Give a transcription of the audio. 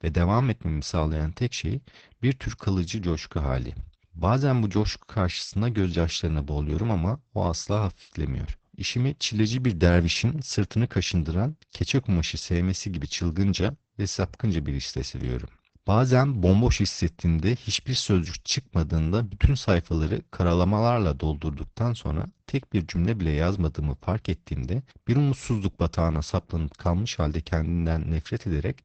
ve devam etmemi sağlayan tek şey bir tür kalıcı coşku hali. Bazen bu coşku karşısında gözyaşlarına boğuluyorum ama o asla hafiflemiyor. İşimi çileci bir dervişin sırtını kaşındıran keçe kumaşı sevmesi gibi çılgınca ve sapkınca bir işte seviyorum.'' Bazen bomboş hissettiğinde hiçbir sözcük çıkmadığında bütün sayfaları karalamalarla doldurduktan sonra tek bir cümle bile yazmadığımı fark ettiğimde bir umutsuzluk batağına saplanıp kalmış halde kendinden nefret ederek